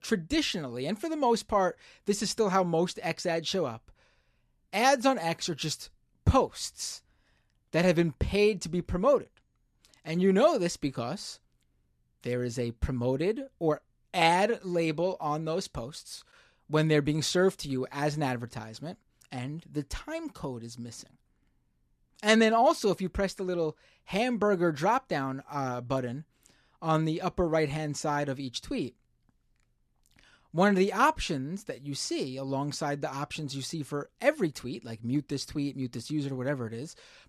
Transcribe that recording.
traditionally and for the most part this is still how most x ads show up ads on x are just posts that have been paid to be promoted and you know this because there is a promoted or ad label on those posts when they're being served to you as an advertisement and the time code is missing and then also if you press the little hamburger drop down uh, button on the upper right hand side of each tweet one of the options that you see alongside the options you see for every tweet like mute this tweet mute this user whatever it is